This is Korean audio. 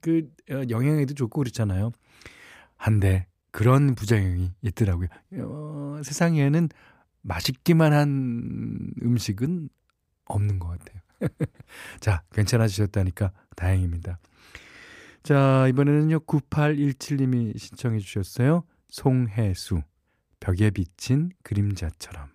영양에도 좋고 그렇잖아요. 한데 그런 부작용이 있더라고요. 어, 세상에는 맛있기만한 음식은 없는 것 같아요. 자 괜찮아지셨다니까 다행입니다. 자 이번에는요 9817님이 신청해주셨어요 송혜수 벽에 비친 그림자처럼